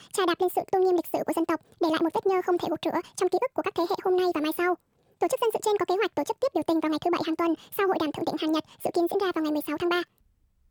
trà đạp lên sự tôn nghiêm lịch sử của dân tộc, để lại một vết nhơ không thể gột rửa trong ký ức của các thế hệ hôm nay và mai sau tổ chức dân sự trên có kế hoạch tổ chức tiếp biểu tình vào ngày thứ Bảy hàng tuần sau hội đàm thượng đỉnh Hàn-Nhật dự kiến diễn ra vào ngày 16 tháng 3.